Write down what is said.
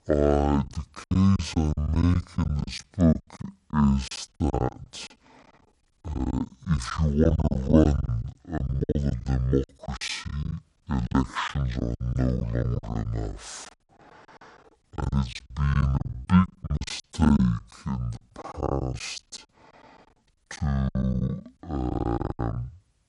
uh the case i make in this book is that uh, if you want to run a modern democracy elections are no longer enough and it's been a big mistake in the past to um,